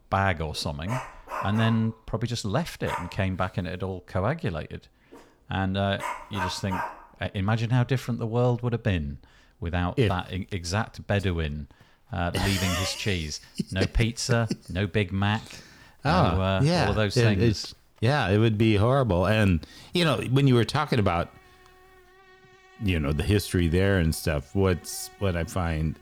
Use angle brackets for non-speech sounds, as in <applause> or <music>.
bag or something, and then probably just left it and came back and it had all coagulated. and uh, you just think, imagine how different the world would have been without if. that exact bedouin uh, leaving <laughs> his cheese. no pizza, no big mac, oh, no, uh, yeah. all of those it, things yeah, it would be horrible. and, you know, when you were talking about, you know, the history there and stuff, what's, what i find,